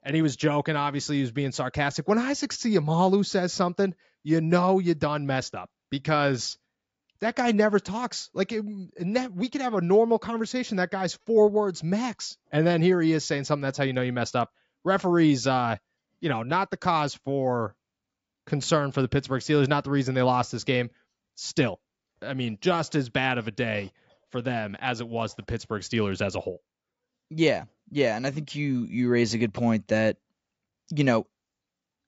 and he was joking, obviously, he was being sarcastic. When Isaac Siamalu says something, you know you're done messed up because. That guy never talks. Like it, we could have a normal conversation. That guy's four words max. And then here he is saying something. That's how you know you messed up. Referees, uh, you know, not the cause for concern for the Pittsburgh Steelers, not the reason they lost this game. Still, I mean, just as bad of a day for them as it was the Pittsburgh Steelers as a whole. Yeah. Yeah. And I think you you raise a good point that, you know.